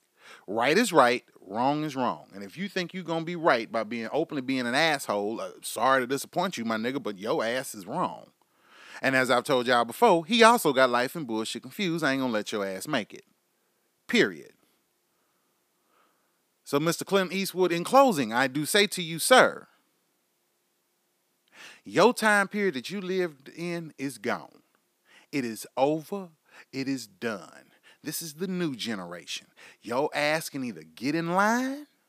Right is right. Wrong is wrong. And if you think you're going to be right by being openly being an asshole, uh, sorry to disappoint you, my nigga, but your ass is wrong. And as I've told y'all before, he also got life and bullshit confused. I ain't going to let your ass make it. Period. So, Mr. Clem Eastwood, in closing, I do say to you, sir, your time period that you lived in is gone. It is over. It is done this is the new generation you ass asking either get in line